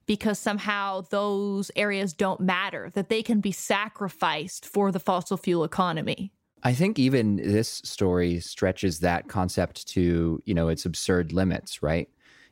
because somehow those areas don't matter, that they can be sacrificed for the fossil fuel economy. I think even this story stretches that concept to, you know, its absurd limits, right?